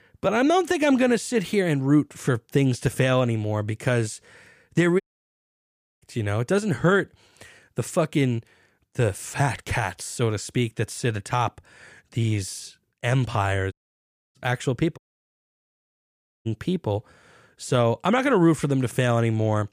but i don't think i'm going to sit here and root for things to fail anymore because there really impact, you know. It doesn't hurt the fucking the fat cats, so to speak, that sit atop these empires. actual people, working people. So I'm not going to root for them to fail anymore.